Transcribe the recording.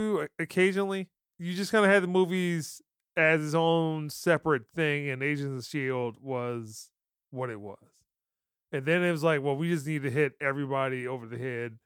occasionally. You just kind of had the movies as its own separate thing, and Agents of S.H.I.E.L.D. was what it was. And then it was like, well, we just need to hit everybody over the head